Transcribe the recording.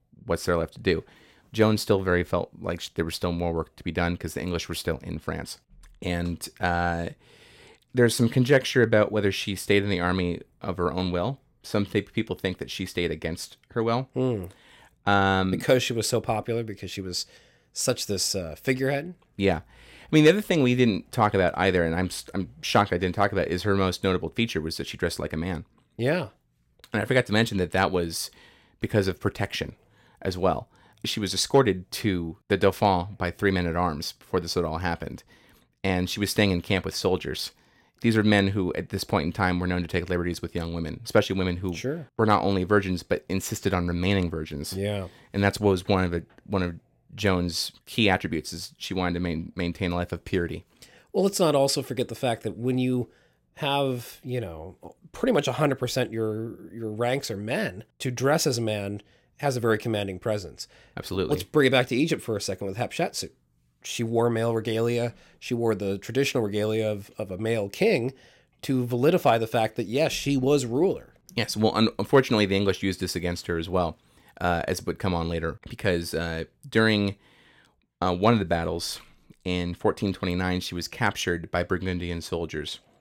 what's there left to do? joan still very felt like there was still more work to be done because the english were still in france and uh, there's some conjecture about whether she stayed in the army of her own will some th- people think that she stayed against her will hmm. um, because she was so popular because she was such this uh, figurehead yeah i mean the other thing we didn't talk about either and i'm, I'm shocked i didn't talk about it, is her most notable feature was that she dressed like a man yeah and i forgot to mention that that was because of protection as well she was escorted to the Dauphin by three men-at- arms before this had all happened and she was staying in camp with soldiers. These are men who at this point in time were known to take liberties with young women, especially women who sure. were not only virgins but insisted on remaining virgins yeah and that's what was one of a, one of Joan's key attributes is she wanted to ma- maintain a life of purity. Well let's not also forget the fact that when you have you know pretty much a hundred percent your your ranks are men to dress as a man, has a very commanding presence. Absolutely. Let's bring it back to Egypt for a second with Hapshatsu. She wore male regalia. She wore the traditional regalia of, of a male king to validify the fact that, yes, she was ruler. Yes. Well, un- unfortunately, the English used this against her as well, uh, as it would come on later, because uh, during uh, one of the battles in 1429, she was captured by Burgundian soldiers